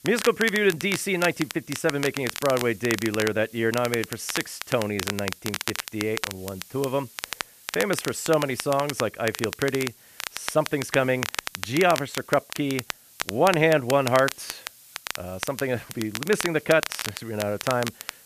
Musical previewed in D.C. in 1957, making its Broadway debut later that year. Nominated for six Tonys in 1958, and won two of them. Famous for so many songs, like I Feel Pretty, Something's Coming, G. Officer Krupke, One Hand, One Heart. Uh, something that will be missing the cut, since we're out of time